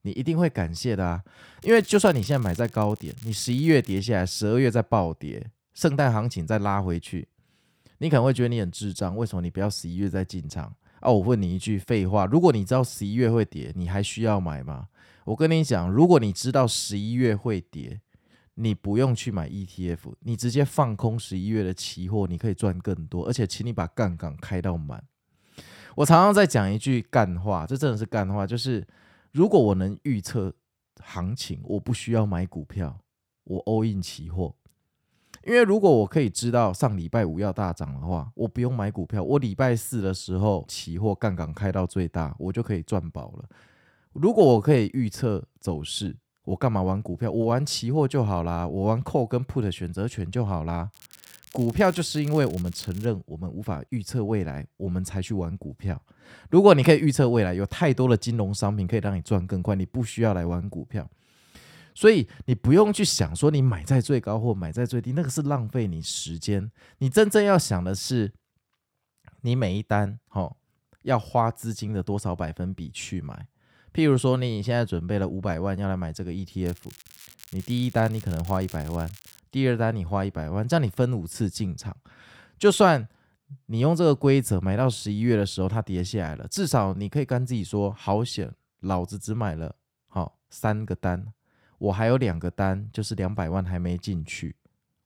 你一定会感谢的啊，因为就算你现在买在高点，你十一月跌下来，十二月再暴跌，圣诞行情再拉回去。你可能会觉得你很智障，为什么你不要十一月再进场啊？我问你一句废话，如果你知道十一月会跌，你还需要买吗？我跟你讲，如果你知道十一月会跌，你不用去买 ETF，你直接放空十一月的期货，你可以赚更多。而且，请你把杠杆开到满。我常常在讲一句干话，这真的是干话，就是如果我能预测行情，我不需要买股票，我 all in 期货。因为如果我可以知道上礼拜五要大涨的话，我不用买股票，我礼拜四的时候期货杠杆开到最大，我就可以赚饱了。如果我可以预测走势，我干嘛玩股票？我玩期货就好啦，我玩扣跟 put 的选择权就好啦。股票就是因为我们承认我们无法预测未来，我们才去玩股票。如果你可以预测未来，有太多的金融商品可以让你赚更快，你不需要来玩股票。所以你不用去想说你买在最高或买在最低，那个是浪费你时间。你真正要想的是，你每一单哈、哦、要花资金的多少百分比去买。譬如说，你现在准备了五百万要来买这个 ETF，你第一单你可能花一百万，第二单你花一百万，这样你分五次进场。就算你用这个规则买到十一月的时候它跌下来了，至少你可以跟自己说：好险，老子只买了好、哦、三个单。我还有两个单，就是两百万还没进去